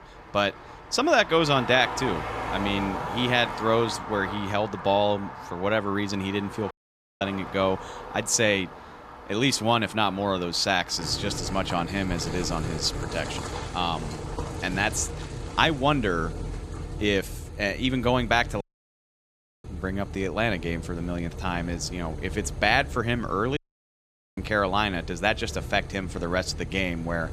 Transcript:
But some of that goes on Dak too. I mean, he had throws where he held the ball for whatever reason he didn't feel letting it go. I'd say at least one, if not more, of those sacks is just as much on him as it is on his protection. Um, and that's—I wonder if uh, even going back to bring up the Atlanta game for the millionth time. Is you know if it's bad for him early, in Carolina, does that just affect him for the rest of the game, where